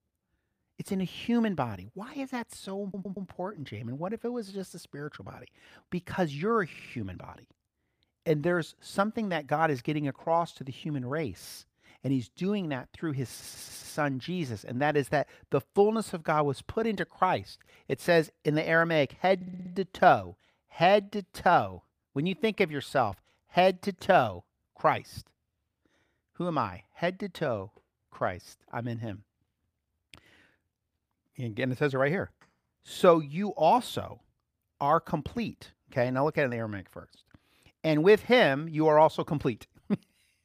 it's in a human body. Why is that so important, Jamin? What if it was just a spiritual body? Because you're a human body. And there's something that God is getting across to the human race. And he's doing that through his son, Jesus. And that is that the fullness of God was put into Christ. It says in the Aramaic, head to toe, head to toe. When you think of yourself, head to toe, Christ. Who am I? Head to toe, Christ. I'm in him. And it says it right here. So you also are complete. Okay. Now look at it in the Aramaic first. And with him, you are also complete.